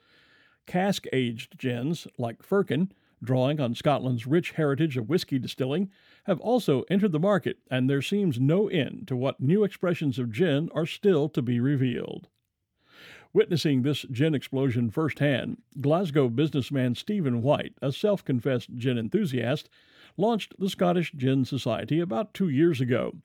Cask aged gins, like firkin, drawing on Scotland's rich heritage of whiskey distilling, have also entered the market, and there seems no end to what new expressions of gin are still to be revealed witnessing this gin explosion firsthand glasgow businessman stephen white a self-confessed gin enthusiast launched the scottish gin society about two years ago